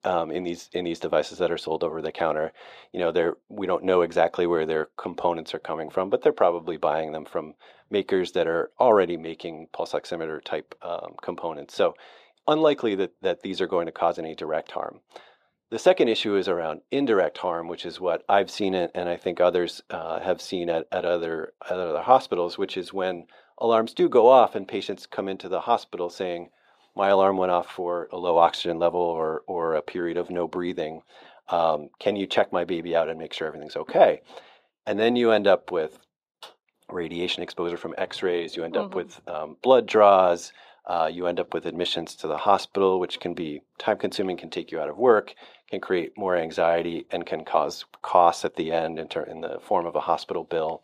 in these in these devices that are sold over the counter you know they we don 't know exactly where their components are coming from, but they're probably buying them from makers that are already making pulse oximeter type um, components so unlikely that that these are going to cause any direct harm. The second issue is around indirect harm, which is what i've seen it and I think others uh, have seen at, at other at other hospitals, which is when alarms do go off and patients come into the hospital saying. My alarm went off for a low oxygen level or or a period of no breathing. Um, can you check my baby out and make sure everything's okay? And then you end up with radiation exposure from X rays. You end mm-hmm. up with um, blood draws. Uh, you end up with admissions to the hospital, which can be time consuming, can take you out of work, can create more anxiety, and can cause costs at the end in, ter- in the form of a hospital bill.